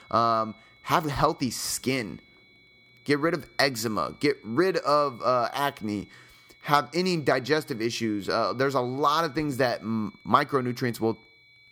um, have healthy skin Get rid of eczema, get rid of uh, acne. Have any digestive issues uh, there 's a lot of things that m- micronutrients will